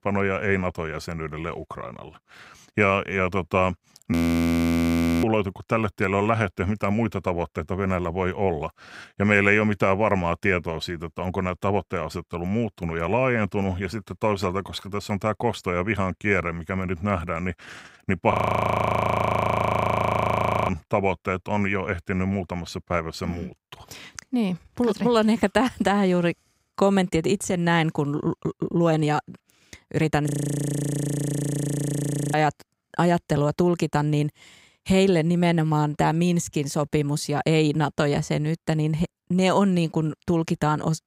ei-NATO-jäsenyydelle Ukrainalla. Ja, ja tota nyt spekuloitu, kun tälle tielle on lähetty, mitä muita tavoitteita Venäjällä voi olla. Ja meillä ei ole mitään varmaa tietoa siitä, että onko nämä tavoitteen asettelu muuttunut ja laajentunut. Ja sitten toisaalta, koska tässä on tämä kosto ja vihan kierre, mikä me nyt nähdään, niin, niin pahimmassa hallinnon tavoitteet on jo ehtinyt muutamassa päivässä muuttua. Niin, mulla on ehkä täh- tähän juuri kommentti, että itse näen, kun luen ja yritän ajat ajattelua tulkita, niin heille nimenomaan tämä Minskin sopimus ja ei-NATO-jäsenyyttä, niin he, ne on niin kuin tulkitaan